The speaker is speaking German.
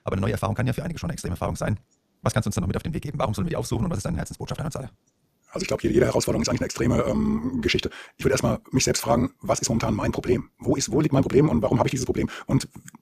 Aber eine neue Erfahrung kann ja für einige schon eine extreme Erfahrung sein. Was kannst du uns dann noch mit auf den Weg geben? Warum sollen wir die aufsuchen? Und was ist deine Herzensbotschaft an uns alle? Also, ich glaube, jede, jede Herausforderung ist eigentlich eine extreme ähm, Geschichte. Ich würde erstmal mich selbst fragen, was ist momentan mein Problem? Wo, ist, wo liegt mein Problem? Und warum habe ich dieses Problem? Und